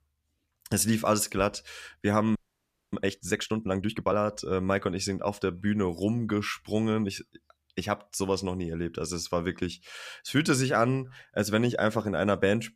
Es lief alles glatt, wir haben echt sechs Stunden lang durchgeballert, Mike und ich sind auf der Bühne rumgesprungen, ich... Ich habe sowas noch nie erlebt. Also es war wirklich, es fühlte sich an, als wenn ich einfach in einer Band